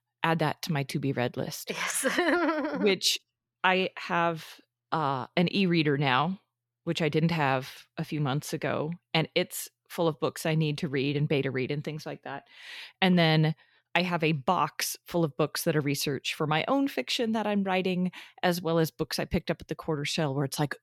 Add that to my to be read list. Yes, which I have uh, an e reader now, which I didn't have a few months ago, and it's full of books I need to read and beta read and things like that, and then. I have a box full of books that are research for my own fiction that I'm writing, as well as books I picked up at the quarter sale where it's like,